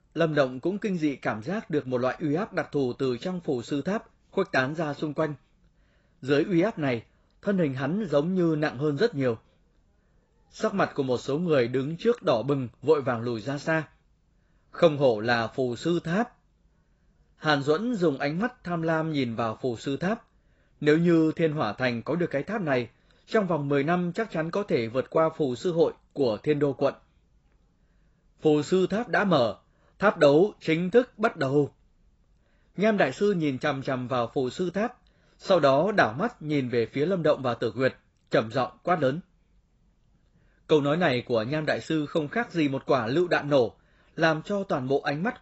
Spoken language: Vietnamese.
Lâm Động cũng kinh dị cảm giác được một loại uy áp đặc thù từ trong phù sư tháp khuếch tán ra xung quanh. Dưới uy áp này, thân hình hắn giống như nặng hơn rất nhiều. Sắc mặt của một số người đứng trước đỏ bừng vội vàng lùi ra xa. Không hổ là phù sư tháp. Hàn Duẫn dùng ánh mắt tham lam nhìn vào phù sư tháp. Nếu như thiên hỏa thành có được cái tháp này, trong vòng 10 năm chắc chắn có thể vượt qua phù sư hội của thiên đô quận. Phù sư tháp đã mở, tháp đấu chính thức bắt đầu. Nham đại sư nhìn chằm chằm vào phù sư tháp, sau đó đảo mắt nhìn về phía Lâm Động và Tử Nguyệt, trầm giọng quát lớn. Câu nói này của Nham Đại Sư không khác gì một quả lựu đạn nổ, làm cho toàn bộ ánh mắt